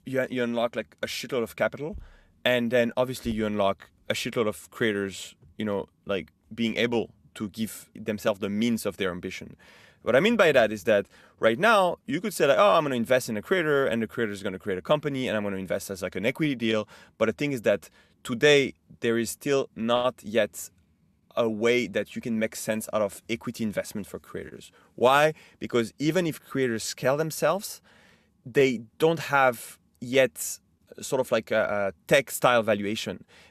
you unlock like a shitload of capital and then obviously you unlock a shitload of creators, you know, like being able to give themselves the means of their ambition. What I mean by that is that right now you could say, like, oh, I'm going to invest in a creator and the creator is going to create a company and I'm going to invest as like an equity deal. But the thing is that today there is still not yet a way that you can make sense out of equity investment for creators. Why? Because even if creators scale themselves, they don't have yet sort of like a, a tech style valuation